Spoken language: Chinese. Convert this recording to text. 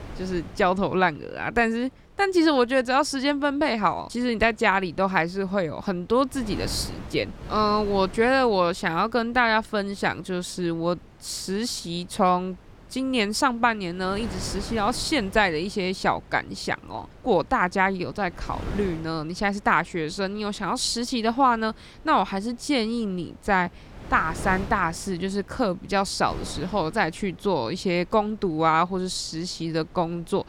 就是焦头烂额啊，但是但其实我觉得只要时间分配好，其实你在家里都还是会有很多自己的时间。嗯、呃，我觉得我想要跟大家分享，就是我实习从。今年上半年呢，一直实习到现在的一些小感想哦。如果大家有在考虑呢，你现在是大学生，你有想要实习的话呢，那我还是建议你在大三、大四，就是课比较少的时候，再去做一些攻读啊，或是实习的工作